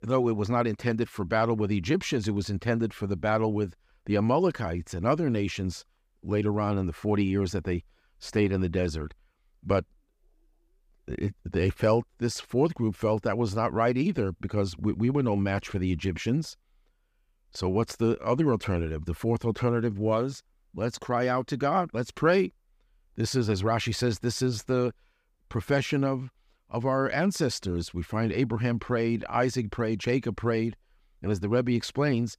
Though it was not intended for battle with Egyptians, it was intended for the battle with the Amalekites and other nations later on in the 40 years that they stayed in the desert. But it, they felt, this fourth group felt that was not right either because we, we were no match for the Egyptians. So, what's the other alternative? The fourth alternative was let's cry out to God, let's pray. This is, as Rashi says, this is the profession of. Of our ancestors. We find Abraham prayed, Isaac prayed, Jacob prayed. And as the Rebbe explains,